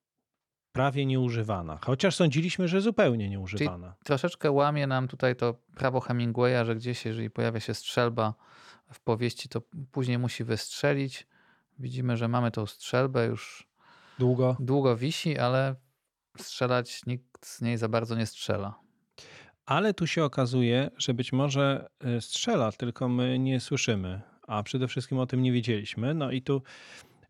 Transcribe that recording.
prawie nieużywana. Chociaż sądziliśmy, że zupełnie nieużywana. Ty, troszeczkę łamie nam tutaj to prawo Hemingwaya, że gdzieś, jeżeli pojawia się strzelba w powieści, to później musi wystrzelić. Widzimy, że mamy tą strzelbę już długo. Długo wisi, ale strzelać nikt. Z niej za bardzo nie strzela. Ale tu się okazuje, że być może strzela, tylko my nie słyszymy. A przede wszystkim o tym nie wiedzieliśmy. No i tu